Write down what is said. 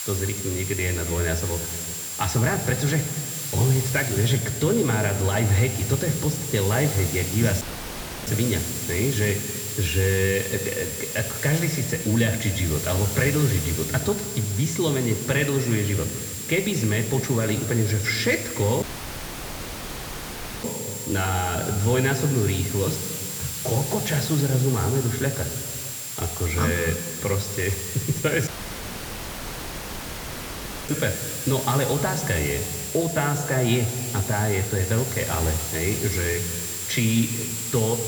to zrychlí niekedy je na dvojnásobok a som rád, pretože on je to tak, vieš, že kto nemá rád lifehacky? Toto je v podstate lifehack, jak divá svinia. hej, že, že každý si chce uľahčiť život alebo predlžiť život. A toto ti vyslovene predlžuje život. Keby sme počúvali úplne, že všetko na dvojnásobnú rýchlosť, tak koľko času zrazu máme do šľaka? Akože proste, to je super. No ale otázka je, otázka je, a tá je, to je veľké ale, hej, že či to,